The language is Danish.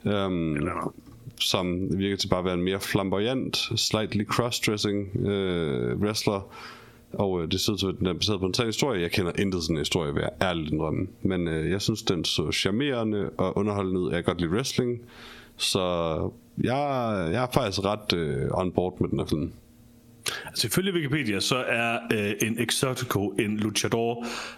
Um, som virker til bare at være en mere flamboyant Slightly cross-dressing øh, Wrestler Og øh, det sidder så den er baseret på en tal historie Jeg kender intet sådan en historie ved at Men øh, jeg synes den er så charmerende Og underholdende af godt lide wrestling Så Jeg, jeg er faktisk ret øh, on board Med den her altså, film Selvfølgelig Wikipedia så er øh, en exotico En luchador